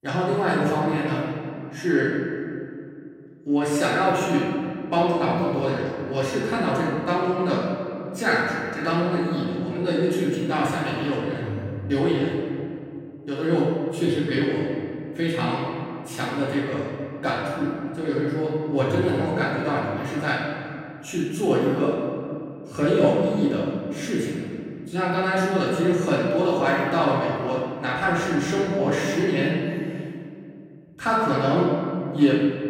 。然后另外一个方面呢，是我想要去帮助到更多的人。我是看到这当中的价值，这当中的意义的。我们的 YouTube 频道下面也有人留言，有的时候确实给我非常强的这个感触。就有人说，我真的能够感觉到你们是在。去做一个很有意义的事情的，就像刚才说的，其实很多的华人到了美国，哪怕是生活十年，他可能也